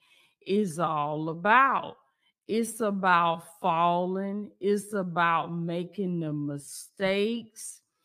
is all about. It's about falling. It's about making the mistakes.